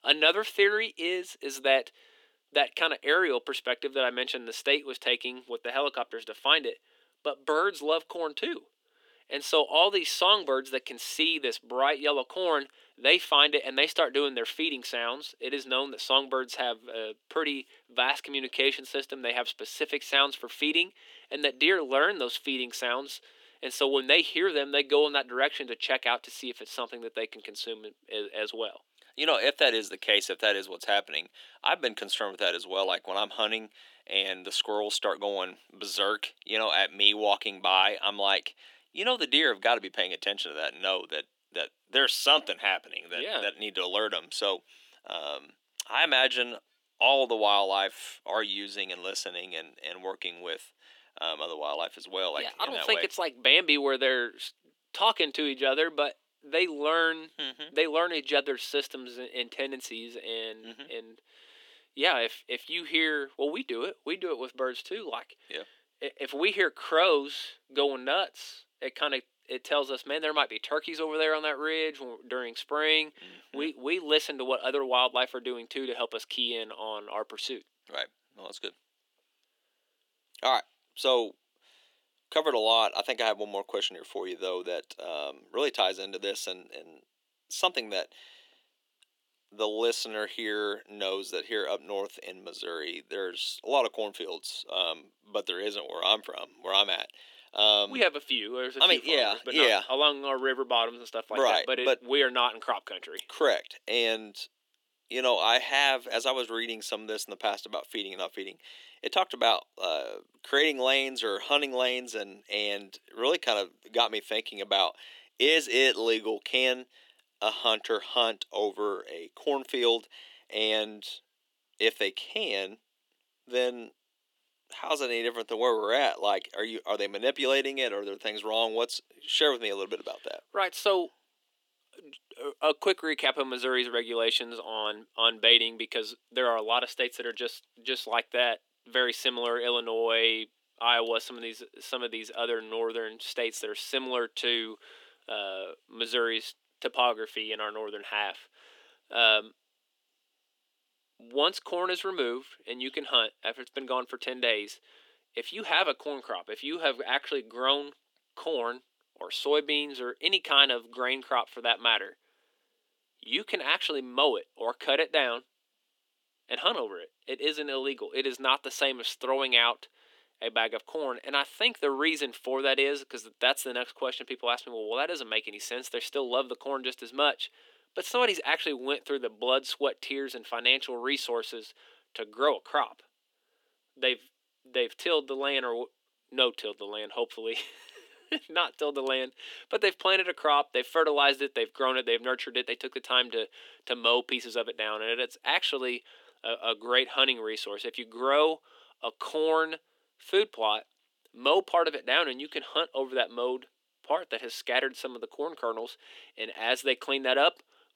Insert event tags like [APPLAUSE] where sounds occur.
Another theory is is that that kind of aerial perspective that I mentioned the state was taking with the helicopters to find it, but birds love corn too. And so, all these songbirds that can see this bright yellow corn, they find it and they start doing their feeding sounds. It is known that songbirds have a pretty vast communication system. They have specific sounds for feeding, and that deer learn those feeding sounds. And so, when they hear them, they go in that direction to check out to see if it's something that they can consume as well. You know, if that is the case, if that is what's happening, I've been concerned with that as well. Like when I'm hunting and the squirrels start going berserk, you know, at me walking by, I'm like, you know the deer have got to be paying attention to that. and Know that, that there's something happening that yeah. that need to alert them. So, um, I imagine all the wildlife are using and listening and, and working with um, other wildlife as well. Like yeah, I don't think way. it's like Bambi where they're talking to each other, but they learn mm-hmm. they learn each other's systems and, and tendencies. And mm-hmm. and yeah, if if you hear well, we do it. We do it with birds too. Like yeah, if we hear crows going nuts it kind of it tells us man there might be turkeys over there on that ridge when, during spring mm-hmm. we we listen to what other wildlife are doing too to help us key in on our pursuit right well that's good all right so covered a lot i think i have one more question here for you though that um, really ties into this and and something that the listener here knows that here up north in missouri there's a lot of cornfields um, but there isn't where i'm from where i'm at um, we have a few. There's a I few mean, farmers, yeah. But not yeah. along our river bottoms and stuff like right, that. But, it, but we are not in crop country. Correct. And, you know, I have, as I was reading some of this in the past about feeding and not feeding, it talked about uh, creating lanes or hunting lanes and, and really kind of got me thinking about is it legal? Can a hunter hunt over a cornfield? And if they can, then how's it any different than where we're at like are you are they manipulating it are there things wrong what's share with me a little bit about that right so a quick recap of missouri's regulations on on baiting because there are a lot of states that are just just like that very similar illinois iowa some of these some of these other northern states that are similar to uh, missouri's topography in our northern half um, once corn is removed and you can hunt after it's been gone for 10 days, if you have a corn crop, if you have actually grown corn or soybeans or any kind of grain crop for that matter, you can actually mow it or cut it down and hunt over it. It isn't illegal, it is not the same as throwing out a bag of corn. And I think the reason for that is because that's the next question people ask me well, well that doesn't make any sense. They still love the corn just as much but somebody's actually went through the blood, sweat, tears, and financial resources to grow a crop. they've, they've tilled the land, or no, tilled the land, hopefully. [LAUGHS] not tilled the land, but they've planted a crop. they've fertilized it. they've grown it. they've nurtured it. they took the time to, to mow pieces of it down, and it's actually a, a great hunting resource. if you grow a corn food plot, mow part of it down, and you can hunt over that mowed part that has scattered some of the corn kernels, and as they clean that up,